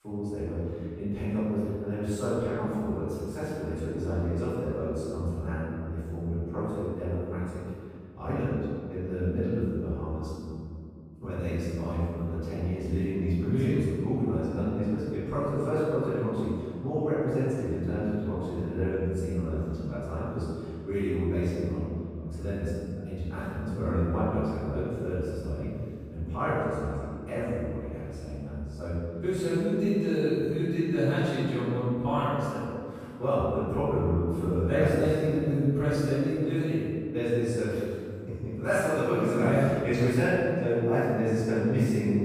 They were in penny operas, and they were so powerful and successful. They took these ideas off their boats and onto land, and they formed a proto-democratic island in the middle of the Bahamas. Where they survived for another ten years, living these principles, really? and organising under these principles. Yeah, proto first proto democracy, more representative in terms of democracy than had ever been seen on Earth until that time. Because really, all we're basing it on up until then is ancient Athens, where only the white blokes had a vote, a third of society. And in pirate society, everybody had a say in that. So who? So who did the who did the hatchet job on pirates then? Well, the problem for the they, rest. They is, need a new press. They need liberty. There's this. Um, but well, that's what the book is about. Yeah. It's return. So I think there's this kind of missing